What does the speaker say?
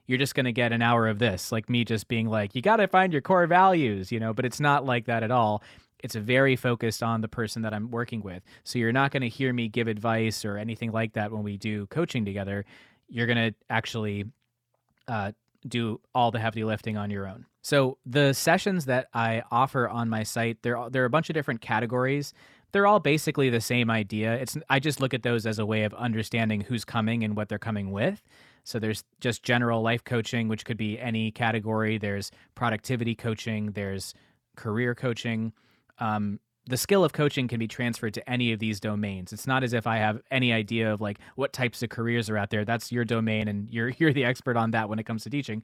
you're just going to get an hour of this, like me just being like, you got to find your core values, you know, but it's not like that at all. It's very focused on the person that I'm working with. So you're not going to hear me give advice or anything like that when we do coaching together. You're going to actually. Uh, do all the heavy lifting on your own. So the sessions that I offer on my site, there there are a bunch of different categories. They're all basically the same idea. It's I just look at those as a way of understanding who's coming and what they're coming with. So there's just general life coaching, which could be any category. There's productivity coaching. There's career coaching. Um, the skill of coaching can be transferred to any of these domains. It's not as if I have any idea of like what types of careers are out there. That's your domain and you're you're the expert on that when it comes to teaching.